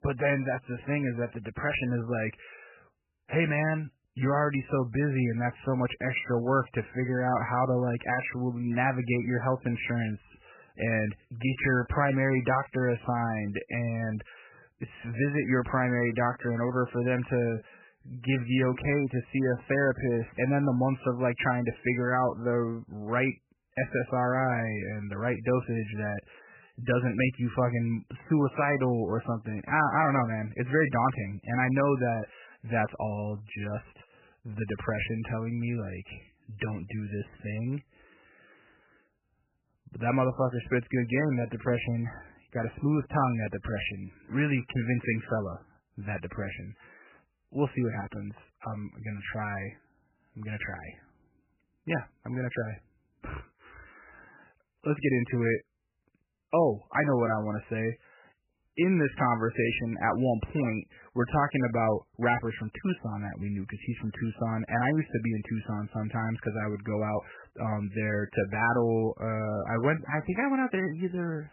but then that's the thing is that the depression is like, hey man. You're already so busy and that's so much extra work to figure out how to like actually navigate your health insurance and get your primary doctor assigned and visit your primary doctor in order for them to give the okay to see a therapist and then the months of like trying to figure out the right SSRI and the right dosage that doesn't make you fucking suicidal or something I, I don't know man it's very daunting and i know that that's all just the depression telling me like don't do this thing but that motherfucker spit's good game that depression he got a smooth tongue that depression really convincing fella that depression we'll see what happens i'm gonna try i'm gonna try yeah i'm gonna try let's get into it Oh, I know what I want to say. In this conversation, at one point, we're talking about rappers from Tucson that we knew because he's from Tucson, and I used to be in Tucson sometimes because I would go out um, there to battle. Uh, I went, I think I went out there either,